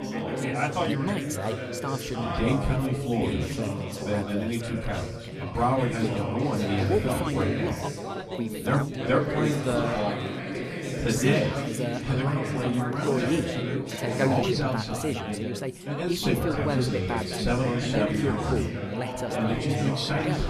policy and it might say staff shouldn't drive in inclement or adverse conditions okay brilliant but what we find a lot what we've found is that you see that as uh, allowing the employee to take ownership of that decision. So you'll say, if you feel the weather's a bit bad tomorrow, make your call and let us know if you're not going to go.